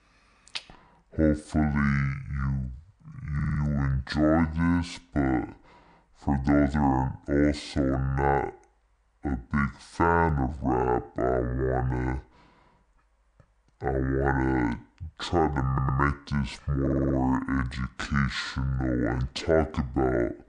Hopefully you you enjoy this, but for those that are also not a big fan of rap, I wanna I wanna try to make this more educational and talk about